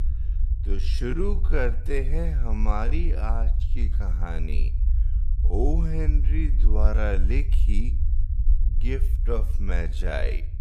तो शुरू करते हैं हमारी आज की कहानी ओ हेनरी द्वारा लिखी गिफ्ट ऑफ मैज़ाई